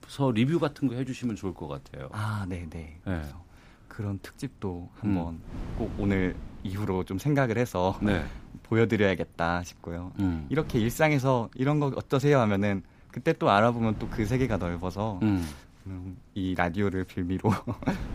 리뷰 같은 거 해주시면 좋을 것 같아요. 아, 네네. 네. 그래서 그런 특집도 한번 음. 꼭 오늘 이후로 좀 생각을 해서 네. 보여드려야겠다 싶고요 음. 이렇게 일상에서 이런 거 어떠세요 하면은 그때 또 알아보면 또그 세계가 넓어서 음. 음, 이 라디오를 빌미로